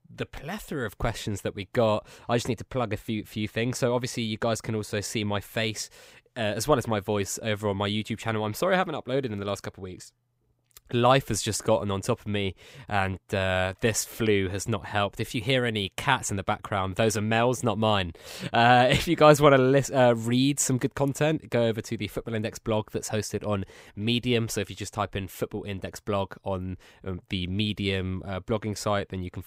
the plethora of questions that we got, I just need to plug a few few things. So obviously you guys can also see my face uh, as well as my voice over on my YouTube channel. I'm sorry I haven't uploaded in the last couple of weeks. Life has just gotten on top of me, and uh, this flu has not helped. If you hear any cats in the background, those are Mel's, not mine. Uh, if you guys want to list, uh, read some good content, go over to the Football Index blog that's hosted on Medium. So if you just type in Football Index blog on the Medium uh, blogging site, then you can